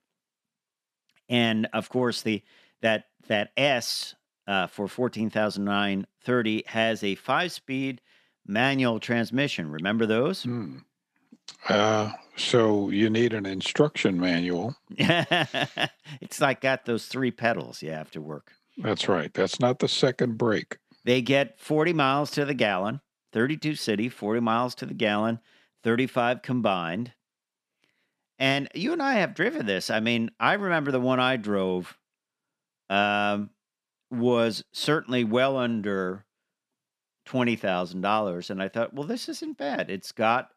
and of course the that that S uh, for 14,930 has a 5-speed manual transmission remember those Mm-hmm uh so you need an instruction manual it's like got those three pedals you have to work that's right that's not the second break they get 40 miles to the gallon 32 city 40 miles to the gallon 35 combined and you and i have driven this i mean i remember the one i drove um was certainly well under twenty thousand dollars and i thought well this isn't bad it's got